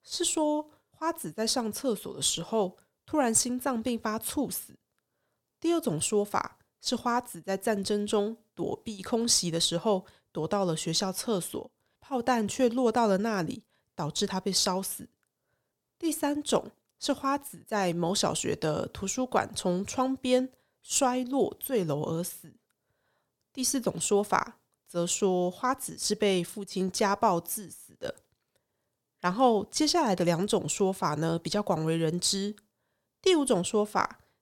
是说花子在上厕所的时候。突然心脏病发猝死。第二种说法是花子在战争中躲避空袭的时候，躲到了学校厕所，炮弹却落到了那里，导致他被烧死。第三种是花子在某小学的图书馆从窗边摔落坠楼而死。第四种说法则说花子是被父亲家暴致死的。然后接下来的两种说法呢，比较广为人知。第五种说法